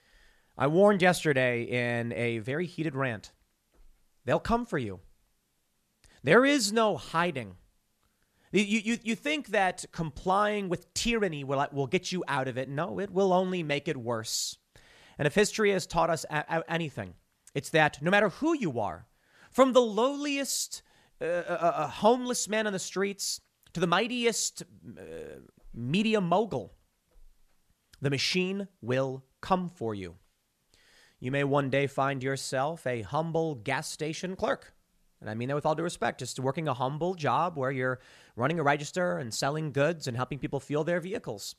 I warned yesterday in a very heated rant they'll come for you. There is no hiding. You, you, you think that complying with tyranny will, will get you out of it. No, it will only make it worse. And if history has taught us a- a- anything, it's that no matter who you are, from the lowliest uh, uh, homeless man on the streets to the mightiest uh, media mogul, the machine will come for you. You may one day find yourself a humble gas station clerk. And I mean that with all due respect, just working a humble job where you're running a register and selling goods and helping people fuel their vehicles.